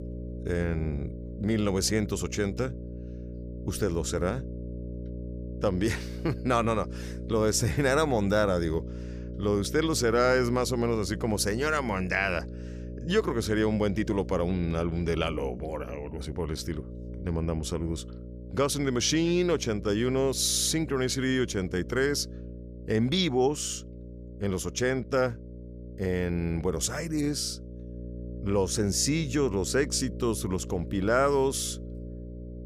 ¿Usted lo será? También. No, no, no. Lo de Senara Mondara, digo. Lo de usted lo será es más o menos así como Señora Mondada. Yo creo que sería un buen título para un álbum de Lalo Bora o algo así por el estilo. Le mandamos saludos. Ghost in the Machine 81, Synchronicity 83, en vivos en los 80, en Buenos Aires, los sencillos, los éxitos, los compilados